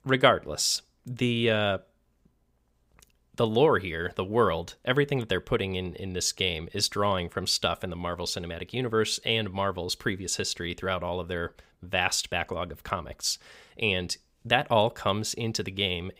regardless, the, uh, the lore here, the world, everything that they're putting in in this game is drawing from stuff in the Marvel Cinematic Universe and Marvel's previous history throughout all of their vast backlog of comics. And that all comes into the game